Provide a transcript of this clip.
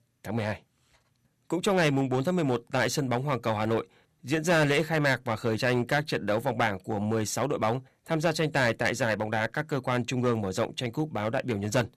tháng 12. Cũng trong ngày mùng 4 tháng 11 tại sân bóng Hoàng Cầu Hà Nội, diễn ra lễ khai mạc và khởi tranh các trận đấu vòng bảng của 16 đội bóng tham gia tranh tài tại giải bóng đá các cơ quan trung ương mở rộng tranh cúp báo đại biểu nhân dân.